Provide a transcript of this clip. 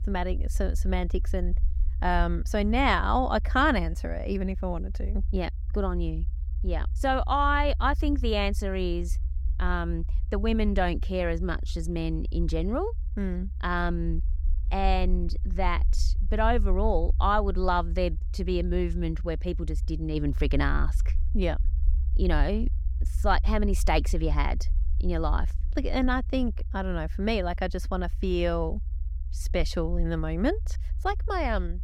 semantics and um so now i can't answer it even if i wanted to yeah good on you yeah so i i think the answer is um the women don't care as much as men in general mm. um and that but overall i would love there to be a movement where people just didn't even freaking ask yeah you know it's like how many stakes have you had in your life, and I think I don't know. For me, like I just want to feel special in the moment. It's like my um